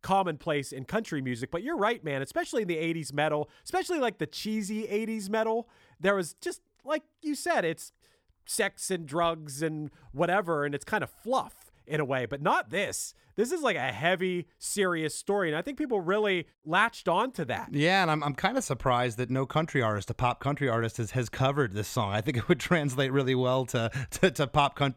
commonplace in country music, but you're right, man, especially in the 80s metal, especially like the cheesy 80s metal. There was just, like you said, it's sex and drugs and whatever, and it's kind of fluff in a way but not this this is like a heavy serious story and I think people really latched on to that yeah and I'm, I'm kind of surprised that no country artist a pop country artist has, has covered this song I think it would translate really well to, to, to pop